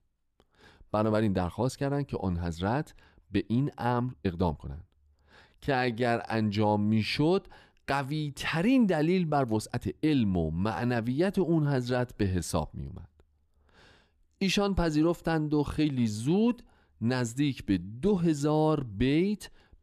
بنابراین درخواست کردند که آن حضرت به این امر اقدام کنند که اگر انجام میشد قوی ترین دلیل بر وسعت علم و معنویت اون حضرت به حساب میومد. ایشان پذیرفتند و خیلی زود نزدیک به دو هزار بیت